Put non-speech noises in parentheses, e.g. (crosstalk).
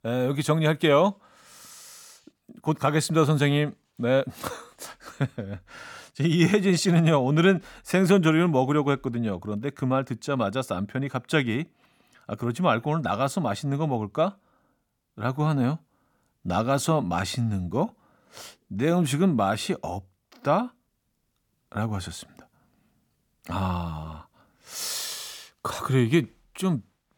네, 이렇 정리할게요. 곧 가겠습니다, 선생님. 네. (laughs) 이혜진 씨는요 오늘은 생선조림을 먹으려고 했거든요. 그런데 그말 듣자마자 남편이 갑자기 아 그러지 말고 오늘 나가서 맛있는 거 먹을까라고 하네요. 나가서 맛있는 거내 음식은 맛이 없다라고 하셨습니다. 아 그래 이게 좀